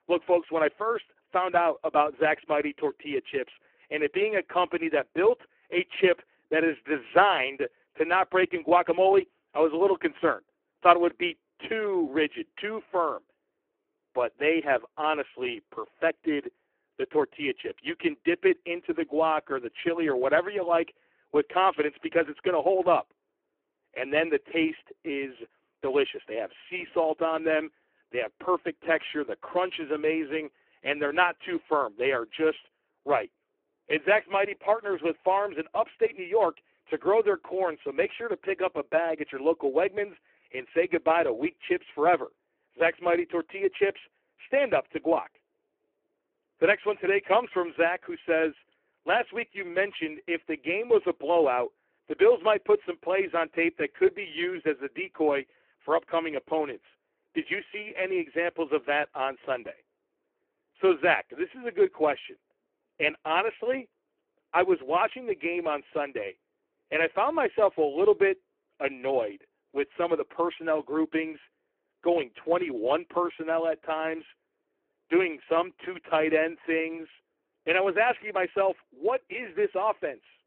look folks when i first found out about zach's mighty tortilla chips and it being a company that built a chip that is designed to not break in guacamole i was a little concerned thought it would be too rigid too firm but they have honestly perfected the tortilla chip. You can dip it into the guac or the chili or whatever you like with confidence because it's going to hold up. And then the taste is delicious. They have sea salt on them, they have perfect texture, the crunch is amazing, and they're not too firm. They are just right. And Zach's Mighty partners with farms in upstate New York to grow their corn, so make sure to pick up a bag at your local Wegmans and say goodbye to weak chips forever. Zach's Mighty tortilla chips stand up to guac. The next one today comes from Zach, who says, Last week you mentioned if the game was a blowout, the Bills might put some plays on tape that could be used as a decoy for upcoming opponents. Did you see any examples of that on Sunday? So, Zach, this is a good question. And honestly, I was watching the game on Sunday, and I found myself a little bit annoyed with some of the personnel groupings going 21 personnel at times doing some two tight end things and i was asking myself what is this offense